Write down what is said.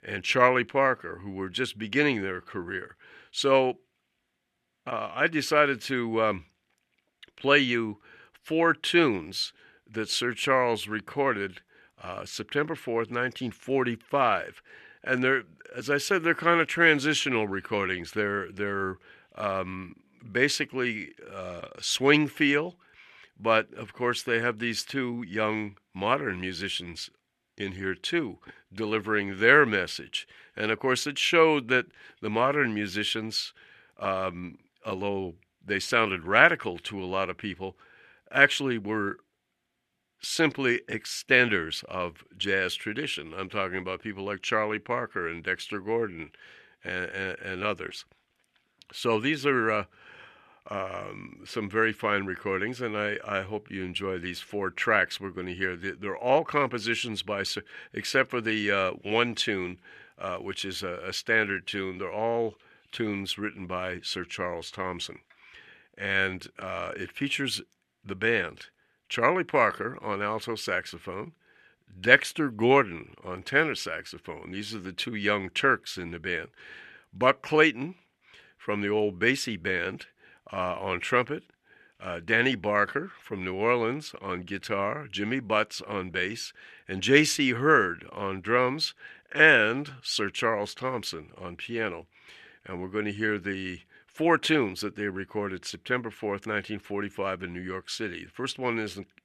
and charlie parker who were just beginning their career so uh, I decided to um, play you four tunes that Sir Charles recorded uh, September fourth, nineteen forty-five, and they're as I said they're kind of transitional recordings. They're they're um, basically uh, swing feel, but of course they have these two young modern musicians in here too, delivering their message. And of course it showed that the modern musicians. Um, Although they sounded radical to a lot of people, actually were simply extenders of jazz tradition. I'm talking about people like Charlie Parker and Dexter Gordon and, and, and others. So these are uh, um, some very fine recordings, and I, I hope you enjoy these four tracks we're going to hear. They're, they're all compositions by, except for the uh, one tune, uh, which is a, a standard tune, they're all. Tunes written by Sir Charles Thompson. And uh, it features the band Charlie Parker on alto saxophone, Dexter Gordon on tenor saxophone. These are the two young Turks in the band. Buck Clayton from the old Basie band uh, on trumpet, uh, Danny Barker from New Orleans on guitar, Jimmy Butts on bass, and J.C. Hurd on drums, and Sir Charles Thompson on piano. And we're going to hear the four tunes that they recorded September 4th, 1945, in New York City. The first one is